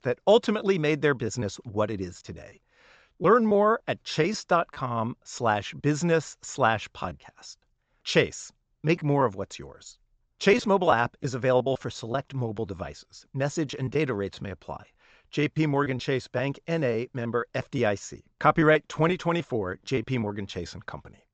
that ultimately made their business what it is today learn more at chase.com business slash podcast chase make more of what's yours chase mobile app is available for select mobile devices message and data rates may apply JP Morgan Chase Bank NA member FDIC. Copyright 2024 JP Morgan Chase & Company.